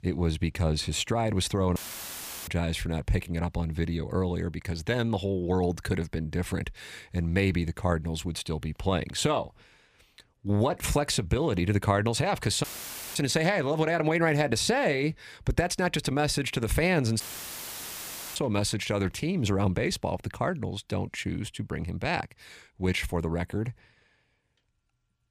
it was because his stride was thrown apologized for not picking it up on video earlier, because then the whole world could have been different and maybe the Cardinals would still be playing. So. What flexibility do the Cardinals have? Because some listening and say, "Hey, I love what Adam Wainwright had to say," but that's not just a message to the fans in also a message to other teams around baseball. If the Cardinals don't choose to bring him back, which, for the record,